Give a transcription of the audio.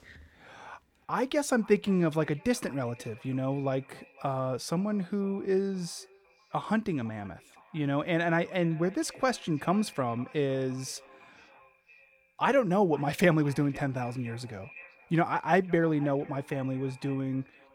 I guess I'm thinking of like a distant relative, you know, like uh, someone who is a hunting a mammoth, you know. And and I and where this question comes from is, I don't know what my family was doing ten thousand years ago. You know, I, I barely know what my family was doing